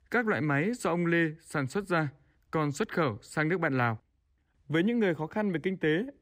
các loại máy do ông lê sản xuất ra còn xuất khẩu sang nước bạn lào với những người khó khăn về kinh tế